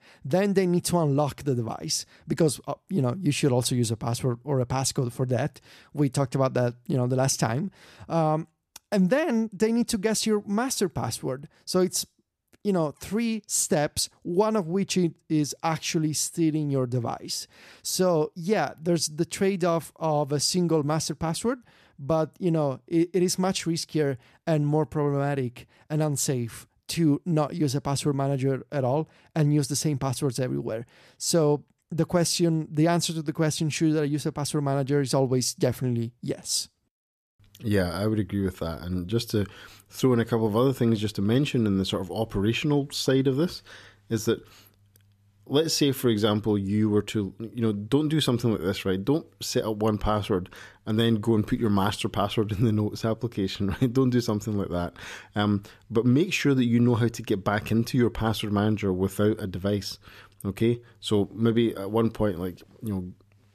then they need to unlock the device because uh, you know you should also use a password or a passcode for that we talked about that you know the last time um, and then they need to guess your master password so it's you know three steps one of which is actually stealing your device so yeah there's the trade-off of a single master password but you know, it, it is much riskier and more problematic and unsafe to not use a password manager at all and use the same passwords everywhere. So the question the answer to the question should I use a password manager is always definitely yes. Yeah, I would agree with that. And just to throw in a couple of other things just to mention in the sort of operational side of this is that Let's say, for example, you were to, you know, don't do something like this, right? Don't set up one password and then go and put your master password in the notes application, right? Don't do something like that. Um, but make sure that you know how to get back into your password manager without a device, okay? So maybe at one point, like, you know,